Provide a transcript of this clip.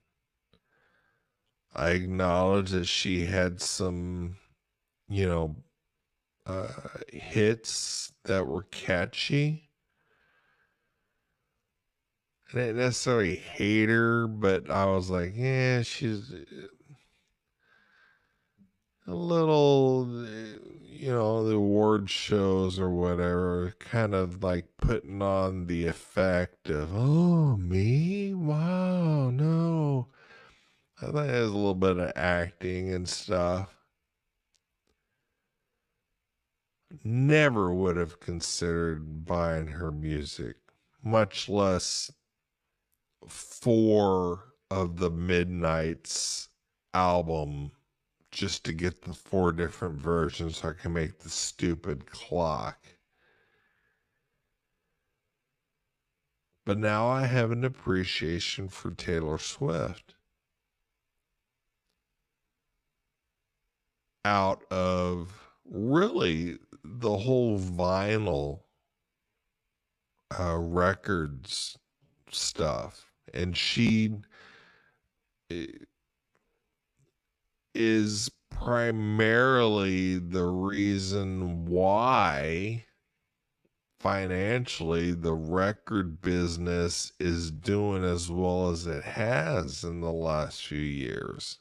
I acknowledged that she had some, you know, uh hits that were catchy. I didn't necessarily hate her, but I was like, yeah, she's a little, you know, the award shows or whatever, kind of like putting on the effect of, oh me, wow, no. I think has a little bit of acting and stuff. Never would have considered buying her music, much less four of the Midnight's album just to get the four different versions so I can make the stupid clock. But now I have an appreciation for Taylor Swift out of really the whole vinyl uh, records stuff, and she is primarily the reason why. Financially, the record business is doing as well as it has in the last few years.